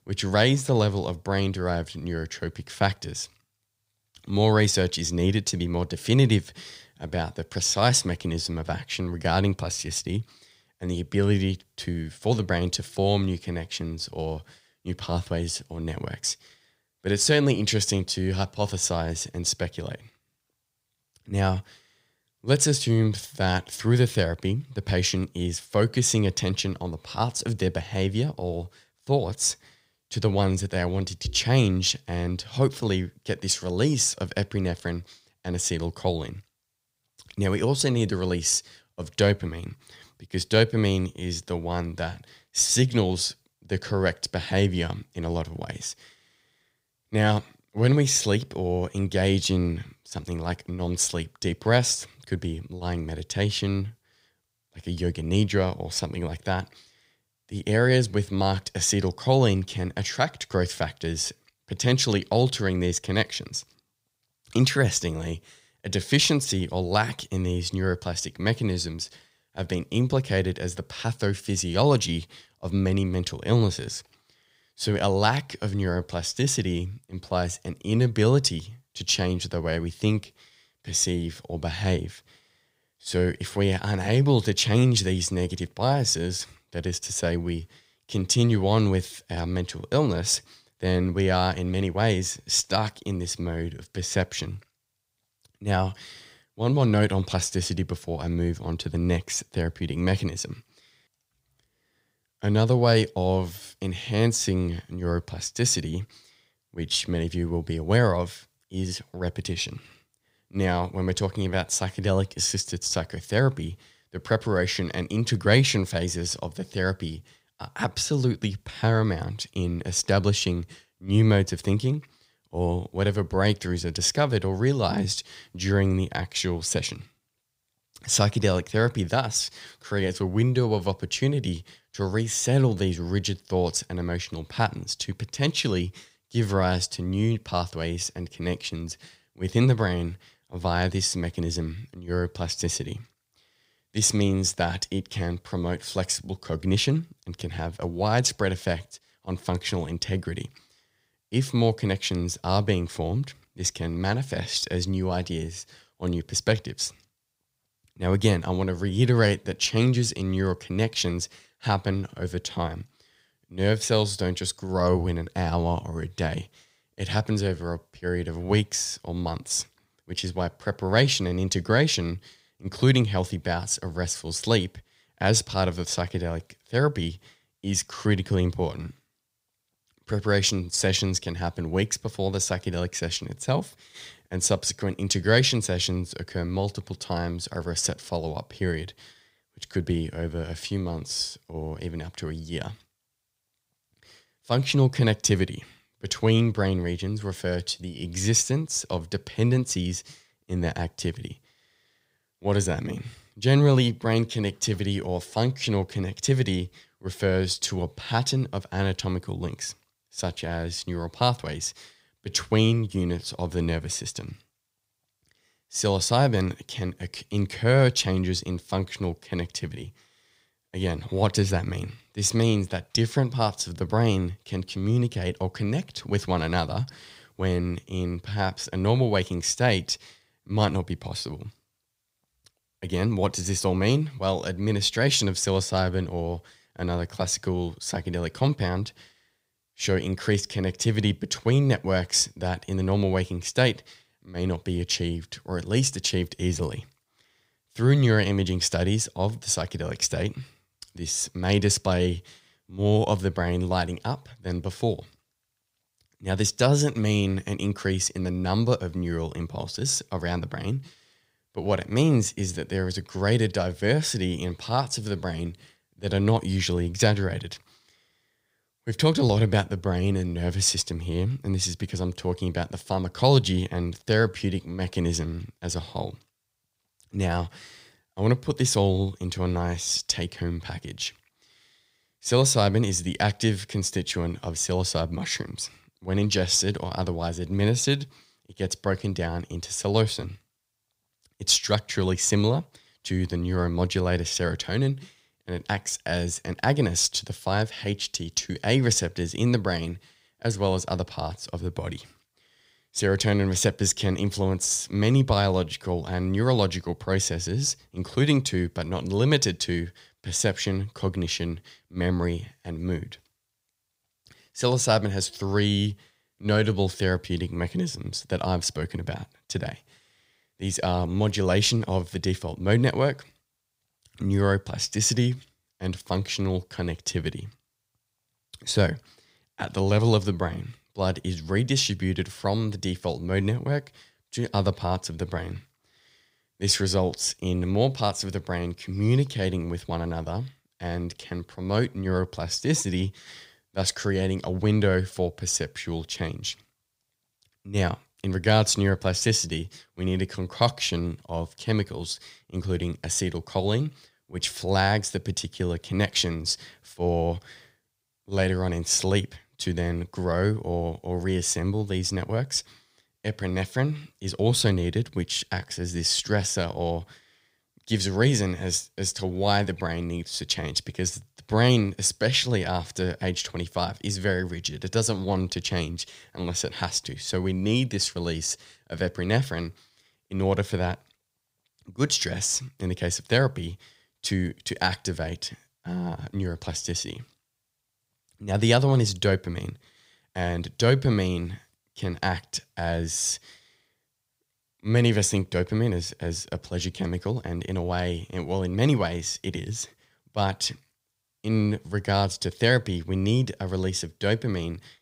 which raise the level of brain derived neurotropic factors. More research is needed to be more definitive about the precise mechanism of action regarding plasticity and the ability to, for the brain to form new connections or new pathways or networks. But it's certainly interesting to hypothesize and speculate. Now, let's assume that through the therapy, the patient is focusing attention on the parts of their behavior or thoughts. To the ones that they are wanting to change and hopefully get this release of epinephrine and acetylcholine. Now, we also need the release of dopamine because dopamine is the one that signals the correct behavior in a lot of ways. Now, when we sleep or engage in something like non sleep deep rest, it could be lying meditation, like a yoga nidra, or something like that. The areas with marked acetylcholine can attract growth factors, potentially altering these connections. Interestingly, a deficiency or lack in these neuroplastic mechanisms have been implicated as the pathophysiology of many mental illnesses. So, a lack of neuroplasticity implies an inability to change the way we think, perceive, or behave. So, if we are unable to change these negative biases, that is to say, we continue on with our mental illness, then we are in many ways stuck in this mode of perception. Now, one more note on plasticity before I move on to the next therapeutic mechanism. Another way of enhancing neuroplasticity, which many of you will be aware of, is repetition. Now, when we're talking about psychedelic assisted psychotherapy, the preparation and integration phases of the therapy are absolutely paramount in establishing new modes of thinking or whatever breakthroughs are discovered or realized during the actual session. Psychedelic therapy thus creates a window of opportunity to resettle these rigid thoughts and emotional patterns to potentially give rise to new pathways and connections within the brain via this mechanism, neuroplasticity. This means that it can promote flexible cognition and can have a widespread effect on functional integrity. If more connections are being formed, this can manifest as new ideas or new perspectives. Now, again, I want to reiterate that changes in neural connections happen over time. Nerve cells don't just grow in an hour or a day, it happens over a period of weeks or months, which is why preparation and integration. Including healthy bouts of restful sleep as part of the psychedelic therapy is critically important. Preparation sessions can happen weeks before the psychedelic session itself, and subsequent integration sessions occur multiple times over a set follow-up period, which could be over a few months or even up to a year. Functional connectivity between brain regions refer to the existence of dependencies in their activity. What does that mean? Generally, brain connectivity or functional connectivity refers to a pattern of anatomical links, such as neural pathways, between units of the nervous system. Psilocybin can inc- incur changes in functional connectivity. Again, what does that mean? This means that different parts of the brain can communicate or connect with one another when in perhaps a normal waking state might not be possible. Again, what does this all mean? Well, administration of psilocybin or another classical psychedelic compound show increased connectivity between networks that in the normal waking state may not be achieved or at least achieved easily. Through neuroimaging studies of the psychedelic state, this may display more of the brain lighting up than before. Now, this doesn't mean an increase in the number of neural impulses around the brain but what it means is that there is a greater diversity in parts of the brain that are not usually exaggerated we've talked a lot about the brain and nervous system here and this is because i'm talking about the pharmacology and therapeutic mechanism as a whole now i want to put this all into a nice take-home package psilocybin is the active constituent of psilocybin mushrooms when ingested or otherwise administered it gets broken down into psilocin it's structurally similar to the neuromodulator serotonin, and it acts as an agonist to the 5 HT2A receptors in the brain, as well as other parts of the body. Serotonin receptors can influence many biological and neurological processes, including to, but not limited to, perception, cognition, memory, and mood. Psilocybin has three notable therapeutic mechanisms that I've spoken about today. These are modulation of the default mode network, neuroplasticity, and functional connectivity. So, at the level of the brain, blood is redistributed from the default mode network to other parts of the brain. This results in more parts of the brain communicating with one another and can promote neuroplasticity, thus, creating a window for perceptual change. Now, in regards to neuroplasticity we need a concoction of chemicals including acetylcholine which flags the particular connections for later on in sleep to then grow or, or reassemble these networks epinephrine is also needed which acts as this stressor or gives a reason as, as to why the brain needs to change because Brain, especially after age twenty-five, is very rigid. It doesn't want to change unless it has to. So we need this release of epinephrine in order for that good stress, in the case of therapy, to to activate uh, neuroplasticity. Now the other one is dopamine, and dopamine can act as many of us think dopamine is as a pleasure chemical, and in a way, well, in many ways it is, but in regards to therapy we need a release of dopamine